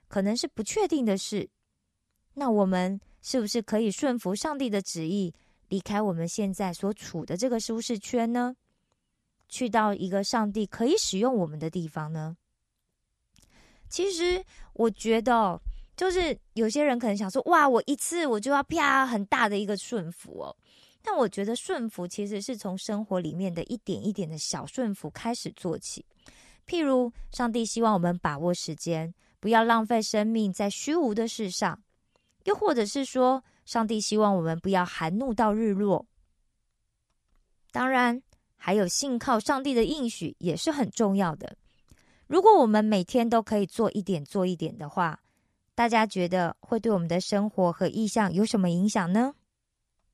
可能是不确定的事，那我们是不是可以顺服上帝的旨意？离开我们现在所处的这个舒适圈呢，去到一个上帝可以使用我们的地方呢。其实我觉得，就是有些人可能想说，哇，我一次我就要啪很大的一个顺服哦。但我觉得顺服其实是从生活里面的一点一点的小顺服开始做起。譬如，上帝希望我们把握时间，不要浪费生命在虚无的事上，又或者是说。上帝希望我们不要寒怒到日落。当然，还有信靠上帝的应许也是很重要的。如果我们每天都可以做一点做一点的话，大家觉得会对我们的生活和意向有什么影响呢